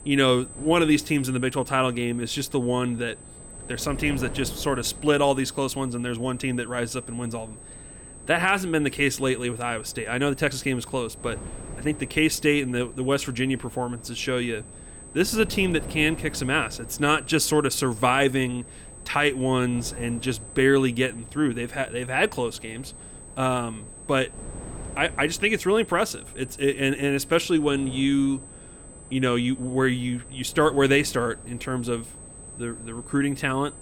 you know, one of these teams in the Big 12 title game is just the one that there's some teams that just sort of split all these close ones, and there's one team that rises up and wins all of them. That hasn't been the case lately with Iowa State. I know the Texas game is close, but. I think the K State and the, the West Virginia performances show you this is a team that can kick some ass. It's not just sort of surviving tight ones and just barely getting through. They've had they've had close games, um, but I, I just think it's really impressive. It's it, and, and especially when you you know you where you, you start where they start in terms of the the recruiting talent